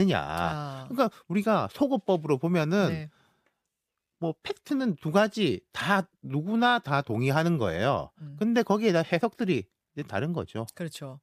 아. 그러니까 우리가 소급법으로 보면은. 네. 팩트는 두 가지 다 누구나 다 동의하는 거예요. 근데 거기에다 해석들이 이제 다른 거죠. 그렇죠.